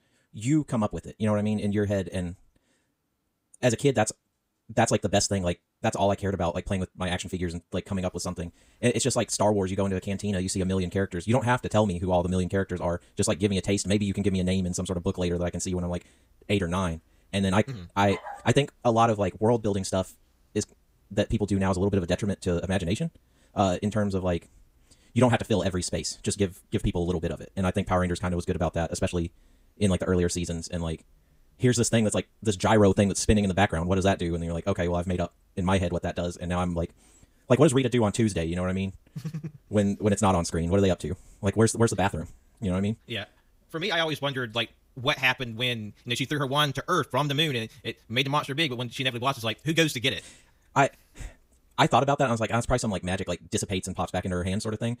you come up with it. You know what I mean? In your head and. As a kid that's that's like the best thing. Like that's all I cared about, like playing with my action figures and like coming up with something. It's just like Star Wars, you go into a cantina, you see a million characters. You don't have to tell me who all the million characters are. Just like give me a taste. Maybe you can give me a name in some sort of book later that I can see when I'm like eight or nine. And then I mm-hmm. I I think a lot of like world building stuff is that people do now is a little bit of a detriment to imagination uh in terms of like you don't have to fill every space just give give people a little bit of it and i think power rangers kind of was good about that especially in like the earlier seasons and like here's this thing that's like this gyro thing that's spinning in the background what does that do and then you're like okay well i've made up in my head what that does and now i'm like like what does Rita do on Tuesday? You know what I mean. when when it's not on screen, what are they up to? Like where's the, where's the bathroom? You know what I mean. Yeah, for me, I always wondered like what happened when you know she threw her wand to Earth from the Moon and it, it made the monster big, but when she inevitably lost, it's like who goes to get it? I i thought about that and i was like ah, it's probably some like magic like dissipates and pops back into her hand sort of thing